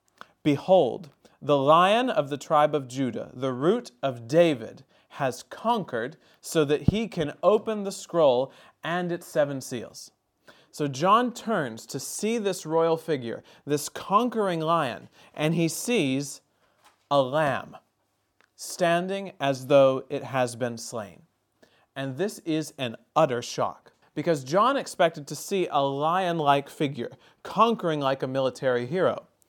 Behold, the lion of the tribe of Judah, the root of David, has conquered so that he can open the scroll and its seven seals. So John turns to see this royal figure, this conquering lion, and he sees a lamb standing as though it has been slain. And this is an utter shock. Because John expected to see a lion like figure conquering like a military hero.